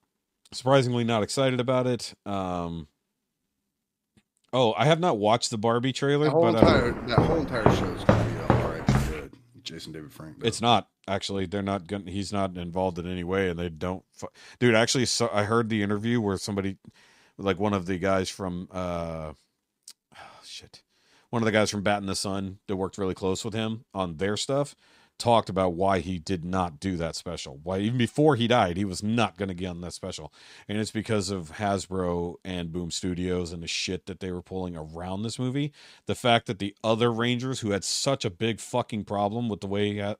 surprisingly not excited about it Um, oh i have not watched the barbie trailer that whole, but entire, heard, that whole entire show is going to be a rip to jason david frank though. it's not actually they're not going he's not involved in any way and they don't fu- dude actually so, i heard the interview where somebody like one of the guys from uh oh shit one of the guys from bat in the sun that worked really close with him on their stuff talked about why he did not do that special. Why even before he died, he was not going to get on that special. And it's because of Hasbro and Boom Studios and the shit that they were pulling around this movie. The fact that the other rangers who had such a big fucking problem with the way uh